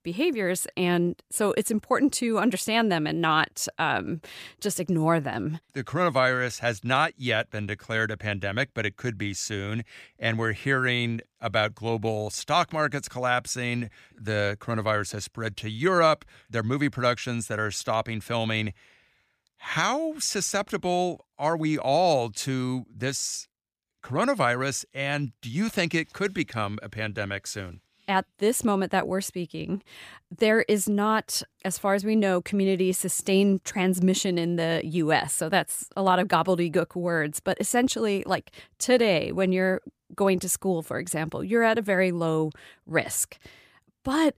behaviors. And so it's important to understand them and not um, just ignore them. The coronavirus has not yet been declared a pandemic, but it could be soon. And we're hearing about global stock markets collapsing. The coronavirus has spread to Europe. There are movie productions that are stopping filming. How susceptible are we all to this coronavirus? And do you think it could become a pandemic soon? At this moment that we're speaking, there is not, as far as we know, community sustained transmission in the U.S. So that's a lot of gobbledygook words. But essentially, like today, when you're going to school, for example, you're at a very low risk. But